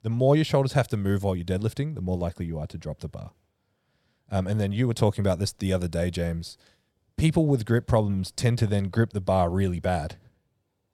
the more your shoulders have to move while you're deadlifting, the more likely you are to drop the bar. Um, and then you were talking about this the other day, James. People with grip problems tend to then grip the bar really bad.